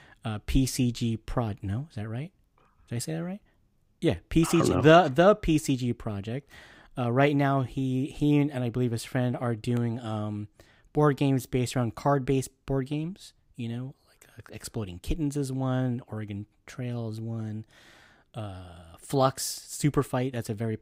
uh, PCG prod no is that right? did I say that right yeah PCG the the PCG project uh, right now he he and I believe his friend are doing um, board games based around card based board games you know exploding kittens is one oregon Trail is one uh, flux super fight that's a very